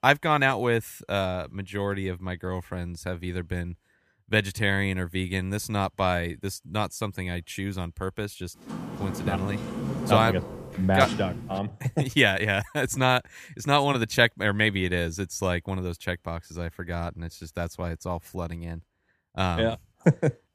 I've gone out with uh majority of my girlfriends have either been vegetarian or vegan. This not by this not something I choose on purpose just coincidentally. No. So like match dot Yeah, yeah. It's not. It's not one of the check. Or maybe it is. It's like one of those checkboxes I forgot, and it's just that's why it's all flooding in. Um, yeah.